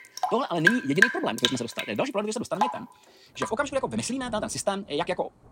Tohle ale není jediný problém, do kterého jsme se dostali. další problém, do kterého se dostaneme, je ten, že v okamžiku, kdy jako vymyslíme tenhle ten, systém, jak jako